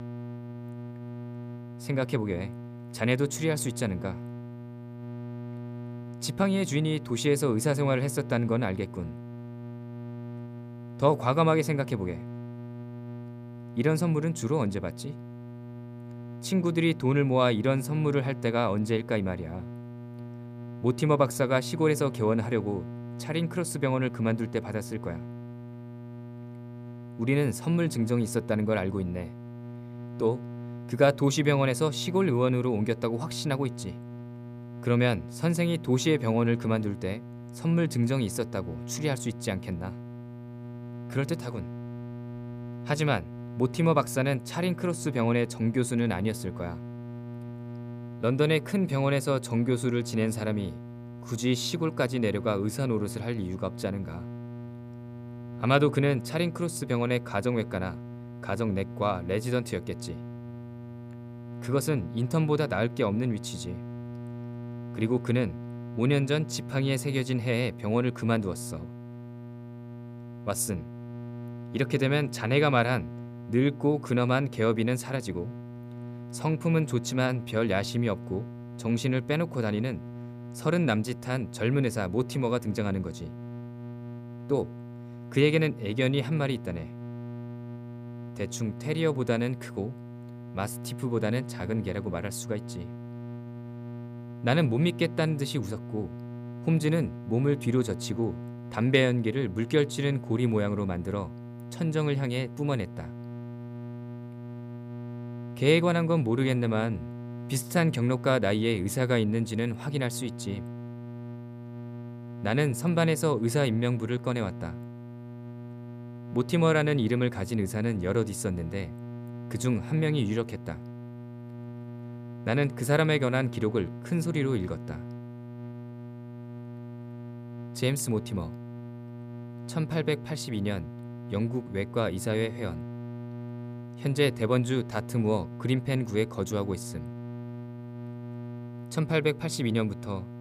생각해보게. 자네도 추리할 수 있지 않은가? 지팡이의 주인이 도시에서 의사 생활을 했었다는 건 알겠군. 더 과감하게 생각해보게. 이런 선물은 주로 언제 받지? 친구들이 돈을 모아 이런 선물을 할 때가 언제일까 이 말이야. 모티머 박사가 시골에서 개원하려고 차린 크로스 병원을 그만둘 때 받았을 거야. 우리는 선물 증정이 있었다는 걸 알고 있네. 또, 그가 도시병원에서 시골 의원으로 옮겼다고 확신하고 있지. 그러면 선생이 도시의 병원을 그만둘 때 선물 증정이 있었다고 추리할 수 있지 않겠나? 그럴듯 하군. 하지만, 모티머 박사는 차링크로스 병원의 정교수는 아니었을 거야. 런던의 큰 병원에서 정교수를 지낸 사람이 굳이 시골까지 내려가 의사 노릇을 할 이유가 없지 않은가. 아마도 그는 차링크로스 병원의 가정외과나 가정내과 레지던트였겠지. 그것은 인턴보다 나을 게 없는 위치지. 그리고 그는 5년 전 지팡이에 새겨진 해에 병원을 그만두었어. 왓슨, 이렇게 되면 자네가 말한 늙고 근엄한 개업인은 사라지고 성품은 좋지만 별 야심이 없고 정신을 빼놓고 다니는 서른 남짓한 젊은 회사 모티머가 등장하는 거지. 또 그에게는 애견이 한 마리 있다네. 대충 테리어보다는 크고 마스티프보다는 작은 개라고 말할 수가 있지. 나는 못 믿겠다는 듯이 웃었고 홈즈는 몸을 뒤로 젖히고 담배 연기를 물결치는 고리 모양으로 만들어 천정을 향해 뿜어냈다. 계에 관한 건 모르겠네만 비슷한 경력과 나이의 의사가 있는지는 확인할 수 있지. 나는 선반에서 의사 임명부를 꺼내왔다. 모티머라는 이름을 가진 의사는 여럿 있었는데 그중한 명이 유력했다. 나는 그 사람에 관한 기록을 큰 소리로 읽었다. 제임스 모티머 1882년 영국 외과 이사회 회원 현재 대번주 다트무어 그린펜구에 거주하고 있음. 1882년부터